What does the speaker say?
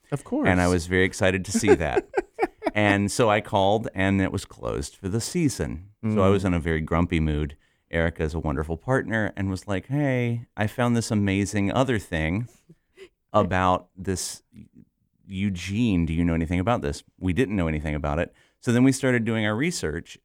Of course. And I was very excited to see that. and so I called and it was closed for the season. Mm. So I was in a very grumpy mood. Erica is a wonderful partner, and was like, "Hey, I found this amazing other thing about this Eugene. Do you know anything about this? We didn't know anything about it, so then we started doing our research